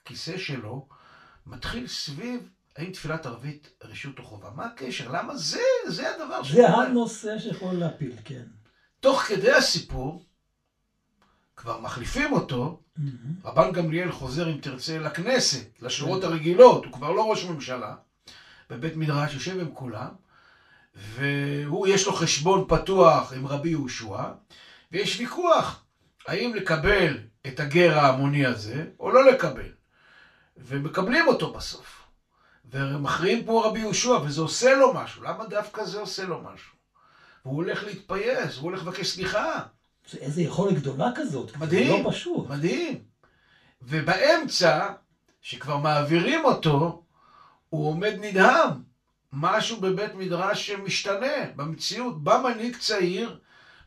שלו, מתחיל סביב האם תפילת ערבית רשות או חובה. מה הקשר? למה זה זה הדבר? זה שכבר... הנושא שיכול להפיל, כן. תוך כדי הסיפור, כבר מחליפים אותו, mm-hmm. רבן גמליאל חוזר, אם תרצה, לכנסת, לשורות כן. הרגילות, הוא כבר לא ראש ממשלה, בבית מדרש יושב עם כולם, והוא, יש לו חשבון פתוח עם רבי יהושע, ויש ויכוח האם לקבל את הגר ההמוני הזה או לא לקבל. ומקבלים אותו בסוף, ומכריעים כמו רבי יהושע, וזה עושה לו משהו. למה דווקא זה עושה לו משהו? והוא הולך להתפייס, והוא הולך לבקש סליחה. איזה יכולת גדולה כזאת, זה לא פשוט. מדהים. ובאמצע, שכבר מעבירים אותו, הוא עומד נדהם. משהו בבית מדרש שמשתנה, במציאות. בא מנהיג צעיר,